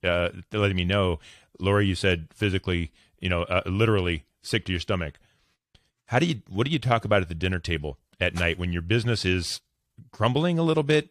uh, letting me know, Lori, you said physically, you know, uh, literally sick to your stomach. How do you, what do you talk about at the dinner table at night when your business is crumbling a little bit